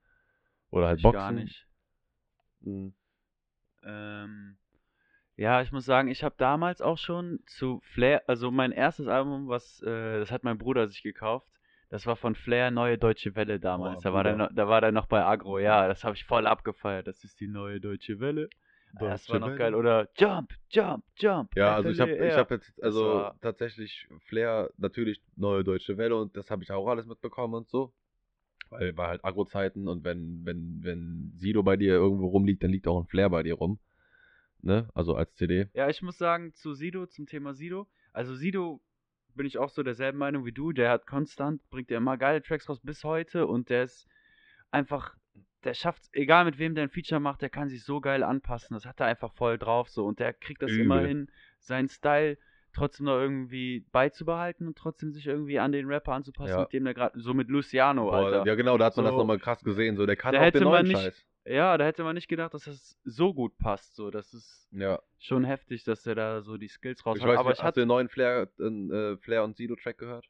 Oder halt ich Boxen. Gar nicht. Hm. Ähm, ja, ich muss sagen, ich habe damals auch schon zu Flair, also mein erstes Album, was, äh, das hat mein Bruder sich gekauft. Das war von Flair Neue Deutsche Welle damals. Oh, cool, da, da war der noch bei Agro, ja, das habe ich voll abgefeiert. Das ist die Neue Deutsche Welle. Deutsche das war Welle. noch geil. Oder Jump, Jump, Jump. Ja, also F-F-L-E-R. ich habe ich hab jetzt also tatsächlich Flair, natürlich Neue Deutsche Welle und das habe ich auch alles mitbekommen und so. Weil bei halt Agro-Zeiten und wenn, wenn, wenn Sido bei dir irgendwo rumliegt, dann liegt auch ein Flair bei dir rum. Ne? Also als CD. Ja, ich muss sagen, zu Sido, zum Thema Sido. Also Sido. Bin ich auch so derselben Meinung wie du? Der hat konstant, bringt dir immer geile Tracks raus bis heute und der ist einfach, der schafft egal mit wem der ein Feature macht, der kann sich so geil anpassen. Das hat er einfach voll drauf so und der kriegt das Übel. immerhin, seinen Style trotzdem noch irgendwie beizubehalten und trotzdem sich irgendwie an den Rapper anzupassen, ja. mit dem der gerade so mit Luciano, Alter. Oh, Ja, genau, da hat man so, das oh, nochmal krass gesehen. So der kann der auch den neuen nicht Scheiß. Ja, da hätte man nicht gedacht, dass das so gut passt. So, das ist ja. schon heftig, dass er da so die Skills raus ich weiß, Aber ich hast du den neuen Flair, den, äh, Flair und Zido track gehört?